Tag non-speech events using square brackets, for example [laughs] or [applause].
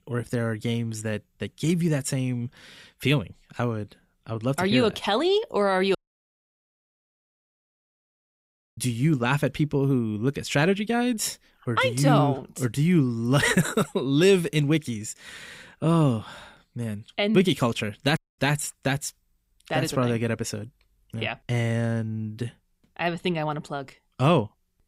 or if there are games that that gave you that same feeling. I would, I would love are to hear. Are you a that. Kelly or are you Do you laugh at people who look at strategy guides, or do I don't, you, or do you lo- [laughs] live in wikis? Oh man! And Boogie culture—that's That's that's that that's is probably a, a good episode. Yeah. yeah. And I have a thing I want to plug. Oh.